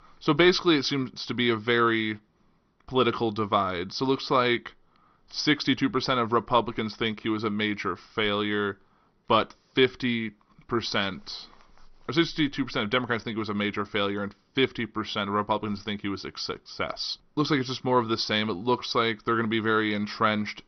So basically it seems to be a very political divide. So it looks like 62% of republicans think he was a major failure. But fifty percent or sixty-two percent of Democrats think it was a major failure, and fifty percent of Republicans think he was a success. Looks like it's just more of the same. It looks like they're going to be very entrenched